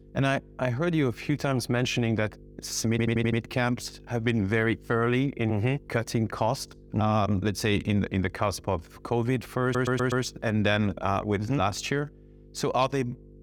and I I heard you a few times mentioning that. Smith camps have been very early in mm-hmm. cutting cost. Mm-hmm. Um, let's say in in the cusp of COVID first, and then uh, with mm-hmm. last year. So are they